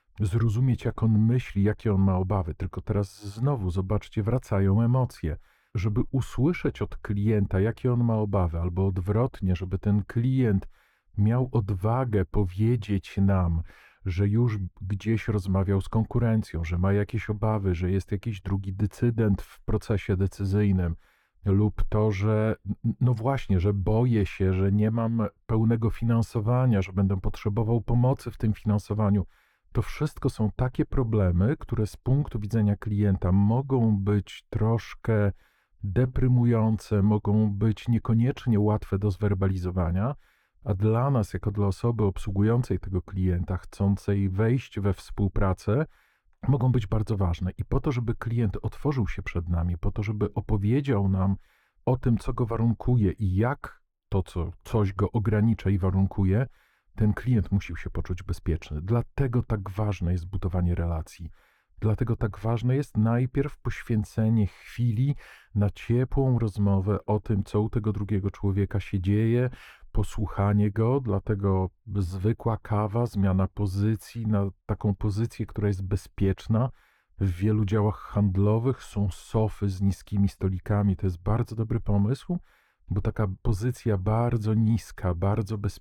zrozumieć jak on myśli, jakie on ma obawy. Tylko teraz znowu, zobaczcie, wracają emocje. Żeby usłyszeć od klienta, jakie on ma obawy, albo odwrotnie, żeby ten klient miał odwagę powiedzieć nam, że już gdzieś rozmawiał z konkurencją, że ma jakieś obawy, że jest jakiś drugi decydent w procesie decyzyjnym, lub to, że no właśnie, że boję się, że nie mam pełnego finansowania, że będę potrzebował pomocy w tym finansowaniu. To wszystko są takie problemy, które z punktu widzenia klienta mogą być troszkę. Deprymujące mogą być niekoniecznie łatwe do zwerbalizowania, a dla nas, jako dla osoby obsługującej tego klienta, chcącej wejść we współpracę, mogą być bardzo ważne. I po to, żeby klient otworzył się przed nami, po to, żeby opowiedział nam o tym, co go warunkuje i jak to, co coś go ogranicza i warunkuje, ten klient musi się poczuć bezpieczny. Dlatego tak ważne jest budowanie relacji. Dlatego tak ważne jest najpierw poświęcenie chwili na ciepłą rozmowę o tym, co u tego drugiego człowieka się dzieje, posłuchanie go. Dlatego zwykła kawa, zmiana pozycji na taką pozycję, która jest bezpieczna. W wielu działach handlowych są sofy z niskimi stolikami to jest bardzo dobry pomysł, bo taka pozycja bardzo niska, bardzo